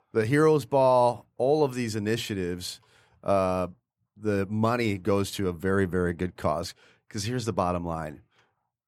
the Heroes Ball, all of these initiatives, uh, the money goes to a very, very good cause. Because here's the bottom line